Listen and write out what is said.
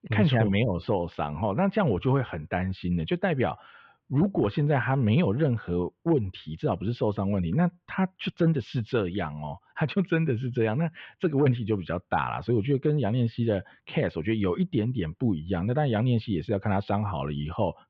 看起来没有受伤哈，那这样我就会很担心的、欸，就代表。如果现在他没有任何问题，至少不是受伤问题，那他就真的是这样哦，他就真的是这样，那这个问题就比较大了。所以我觉得跟杨念希的 case，我觉得有一点点不一样。那当然，杨念希也是要看他伤好了以后